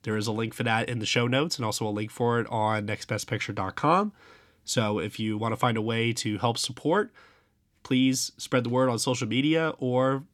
There is a link for that in the show notes and also a link for it on nextbestpicture.com. So if you want to find a way to help support, Please spread the word on social media or